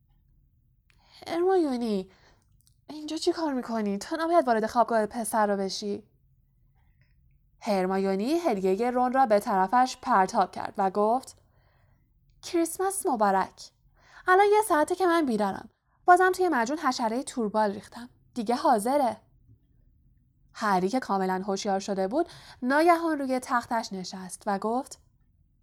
هرمایونی، اینجا چی کار میکنی؟ تو نباید وارد خوابگاه پسر رو بشی؟ هرمایونی هلیه رون را به طرفش پرتاب کرد و گفت کریسمس مبارک الان یه ساعته که من بیرنم بازم توی مجون حشره توربال ریختم دیگه حاضره هری که کاملا هوشیار شده بود ناگهان روی تختش نشست و گفت